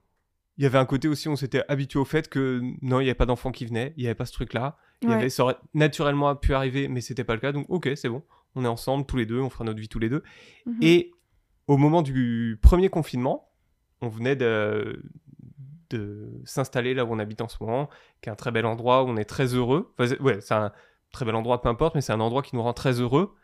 il y avait un côté aussi, on s'était habitué au fait que non, il n'y avait pas d'enfants qui venaient, il y avait pas ce truc-là. Ouais. Y avait, ça aurait naturellement pu arriver, mais c'était pas le cas. Donc, ok, c'est bon, on est ensemble tous les deux, on fera notre vie tous les deux. Mm-hmm. Et au moment du premier confinement, on venait de, de s'installer là où on habite en ce moment, qui est un très bel endroit où on est très heureux. Enfin, ouais, c'est un... Très bel endroit, peu importe, mais c'est un endroit qui nous rend très heureux.